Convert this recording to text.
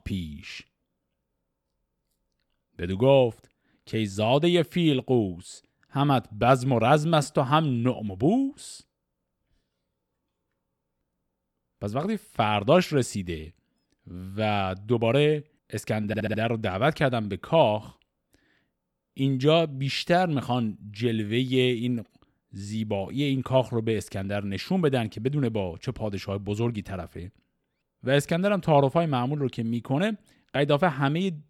پیش بدو گفت که زاده فیل قوس همت بزم و رزم است و هم نعم و بوس پس وقتی فرداش رسیده و دوباره اسکندر رو دعوت کردم به کاخ اینجا بیشتر میخوان جلوه این زیبایی این کاخ رو به اسکندر نشون بدن که بدون با چه پادشاه بزرگی طرفه و اسکندر های معمول رو که میکنه قیدافه همه